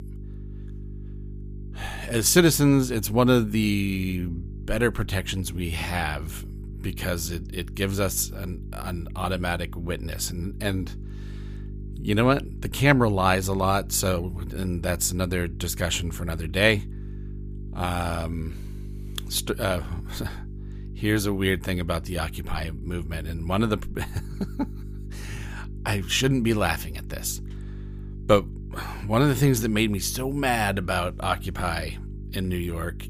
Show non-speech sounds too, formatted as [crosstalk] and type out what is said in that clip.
as citizens it's one of the better protections we have because it, it gives us an an automatic witness and, and you know what the camera lies a lot so and that's another discussion for another day um st- uh, here's a weird thing about the occupy movement and one of the [laughs] i shouldn't be laughing at this but one of the things that made me so mad about occupy in new york